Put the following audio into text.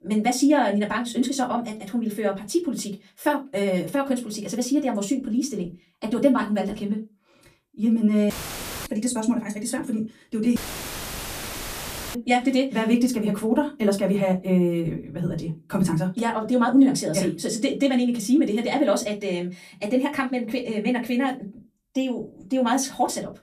men hvad siger Nina Bangs ønske så om, at, at hun ville føre partipolitik før, øh, før kønspolitik? Altså hvad siger det om vores syn på ligestilling? At det var den vej, hun valgte at kæmpe? Jamen, øh, fordi det spørgsmål er faktisk rigtig svært, fordi det er jo det, hele Ja, det er det. Hvad er vigtigt? Skal vi have kvoter, eller skal vi have øh, hvad hedder det kompetencer? Ja, og det er jo meget unuanceret at ja. se. Så, så det, det man egentlig kan sige med det her, det er vel også, at, øh, at den her kamp mellem kv-, øh, mænd og kvinder, det er jo det er jo meget hårdt sat op.